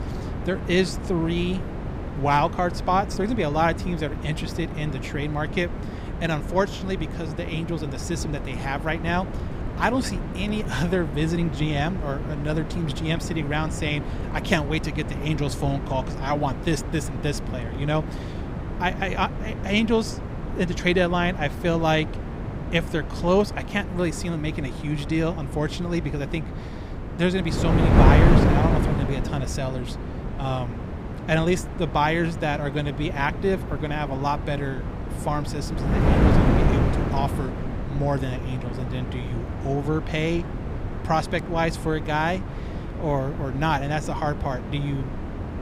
there is three wild card spots. There's gonna be a lot of teams that are interested in the trade market. And unfortunately because of the Angels and the system that they have right now, I don't see any other visiting GM or another team's GM sitting around saying, "I can't wait to get the Angels' phone call because I want this, this, and this player." You know, I, I, I Angels at the trade deadline. I feel like if they're close, I can't really see them making a huge deal, unfortunately, because I think there's going to be so many buyers, and I don't know if there's going to be a ton of sellers. Um, and at least the buyers that are going to be active are going to have a lot better farm systems, and the Angels are going to be able to offer more than the angels and then do you overpay prospect wise for a guy or or not and that's the hard part do you